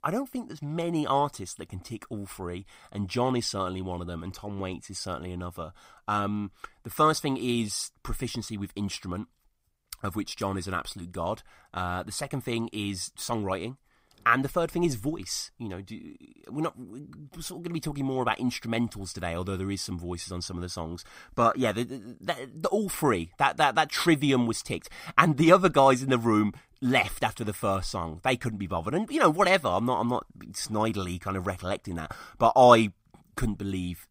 I don't think there's many artists that can tick all three, and John is certainly one of them, and Tom Waits is certainly another. Um, the first thing is proficiency with instrument, of which John is an absolute god, uh, the second thing is songwriting. And the third thing is voice. You know, do, we're not we're sort of going to be talking more about instrumentals today. Although there is some voices on some of the songs, but yeah, the, the, the, all three that that that Trivium was ticked. And the other guys in the room left after the first song. They couldn't be bothered, and you know, whatever. I'm not. I'm not snidely kind of recollecting that. But I couldn't believe